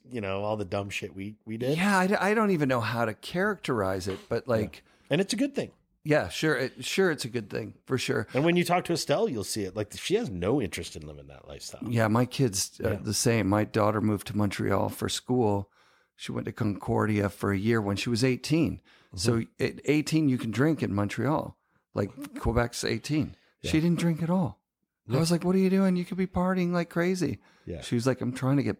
you know all the dumb shit we we did yeah i, d- I don't even know how to characterize it but like yeah. and it's a good thing yeah, sure. It, sure, it's a good thing for sure. And when you talk to Estelle, you'll see it. Like, she has no interest in living that lifestyle. Yeah, my kids uh, yeah. the same. My daughter moved to Montreal for school. She went to Concordia for a year when she was 18. Mm-hmm. So, at 18, you can drink in Montreal. Like, Quebec's 18. Yeah. She didn't drink at all. Yeah. I was like, what are you doing? You could be partying like crazy. Yeah. She was like, I'm trying to get